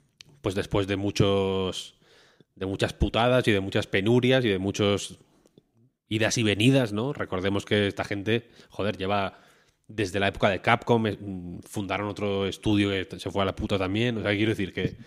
pues después de muchos, de muchas putadas y de muchas penurias y de muchos idas y venidas, ¿no? Recordemos que esta gente, joder, lleva desde la época de Capcom fundaron otro estudio que se fue a la puta también. O sea, quiero decir que,